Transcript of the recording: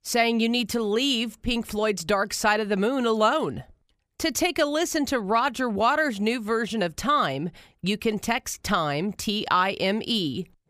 saying you need to leave Pink Floyd's Dark Side of the Moon alone. To take a listen to Roger Waters' new version of Time, you can text Time, T I M E,